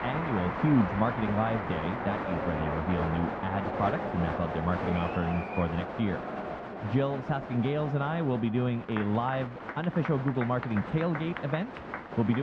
annual huge Marketing Live Day. That is where they reveal new ad products and map out their marketing offerings for the next year jill Saskin gales and i will be doing a live unofficial google marketing tailgate event we'll be